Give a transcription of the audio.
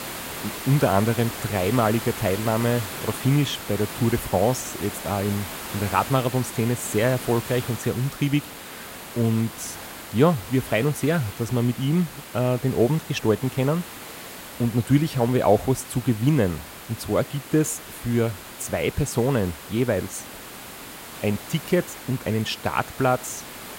unter anderem dreimaliger Teilnahme oder Finish bei der Tour de France, jetzt auch im, in der Radmarathon-Szene sehr erfolgreich und sehr umtriebig. Und ja, wir freuen uns sehr, dass man mit ihm äh, den Abend gestalten können. Und natürlich haben wir auch was zu gewinnen. Und zwar gibt es für zwei Personen jeweils ein Ticket und einen Startplatz